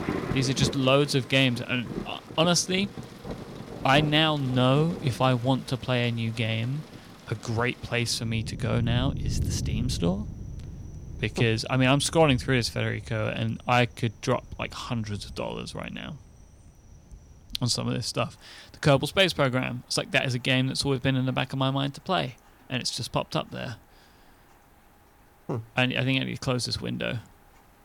these are just loads of games and honestly i now know if i want to play a new game a great place for me to go now is the steam store because I mean, I'm scrolling through this Federico, and I could drop like hundreds of dollars right now on some of this stuff. The Kerbal Space Program—it's like that is a game that's always been in the back of my mind to play, and it's just popped up there. And hmm. I, I think I need to close this window